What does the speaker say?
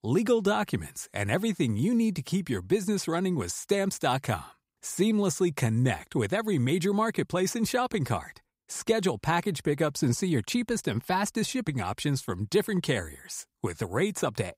legal documents, and everything you need to keep your business running with Stamps.com seamlessly connect with every major marketplace and shopping cart. Schedule package pickups and see your cheapest and fastest shipping options from different carriers with rates up to